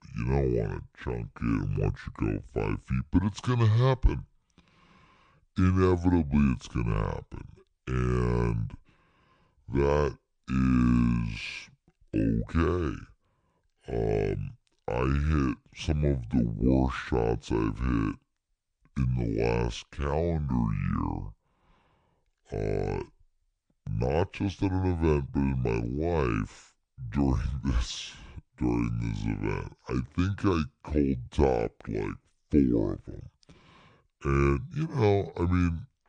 you don't want to chunk it and want to go five feet. But it's going to happen. Inevitably, it's going to happen, and that is okay. Um, I hit some of the worst shots I've hit in the last calendar year, uh, not just at an event, but in my life during this during this event. I think I cold topped like four of them, and you know, I mean